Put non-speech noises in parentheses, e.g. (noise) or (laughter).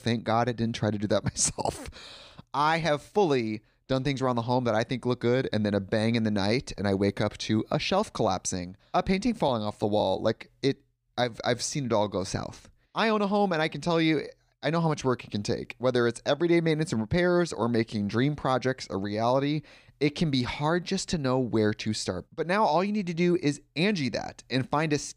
"Thank God I didn't try to do that myself." (laughs) I have fully done things around the home that I think look good and then a bang in the night and I wake up to a shelf collapsing, a painting falling off the wall, like it I've I've seen it all go south. I own a home and I can tell you I know how much work it can take, whether it's everyday maintenance and repairs or making dream projects a reality. It can be hard just to know where to start. But now all you need to do is Angie that and find a